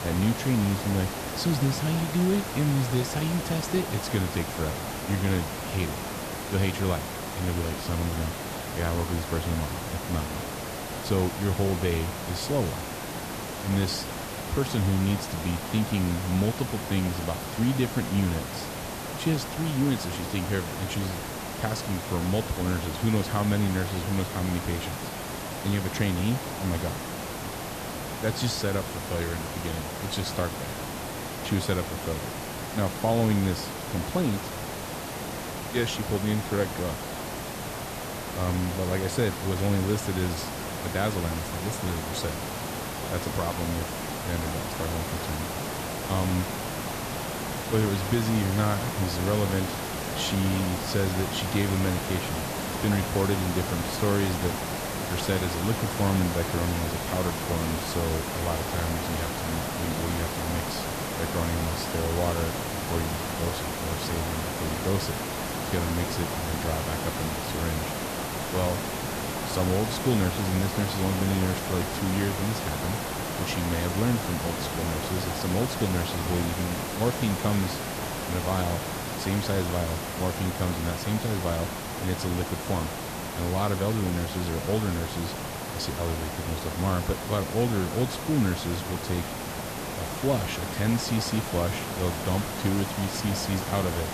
That new trainee is gonna be like, So, is this how you do it? And is this how you test it? It's gonna take forever. You're gonna hate it. You'll hate your life. And you'll be like, Son of a gun, I gotta work with this person tomorrow. It's not good. So, your whole day is slower. And this person who needs to be thinking multiple things about three different units, she has three units that she's taking care of and she's tasking for multiple nurses, who knows how many nurses, who knows how many patients. And you have a trainee, oh my God that's just set up for failure in the beginning let's just start there she was set up for failure now following this complaint yes she pulled the incorrect drug um, but like i said it was only listed as medazolam it's not listed as versed that's a problem with vanderbilt as far as i'm concerned um, whether it was busy or not yeah. is irrelevant she says that she gave the medication it's been reported in different stories that Versed is a liquid form and Vecaronium is a powdered form. So a lot of times you have to, well, you have to mix Vecaronium with sterile water before you dose it or saline before you dose it. So you got to mix it and then draw it back up into the syringe. Well, some old school nurses, and this nurse has only been a nurse for like two years when this happened, but she may have learned from old school nurses and some old school nurses will even, morphine comes in a vial, same size vial, morphine comes in that same size vial and it's a liquid form. And a lot of elderly nurses or older nurses, I say elderly because most of them are, but a lot of older, old school nurses will take a flush, a 10 cc flush. They'll dump two or three cc's out of it,